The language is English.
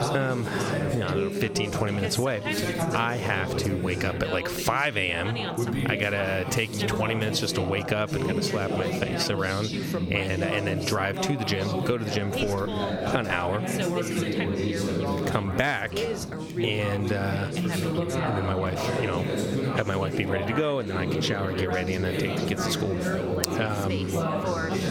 um, you know, know, 15, 20 minutes away, I have to wake up at like 5 a.m. I gotta take 20 minutes just to wake up and kind of slap my face around. And, and then drive to the gym go to the gym for about an hour come back and uh, and then my wife you know have my wife be ready to go and then i can shower get ready and then take the kids to school um,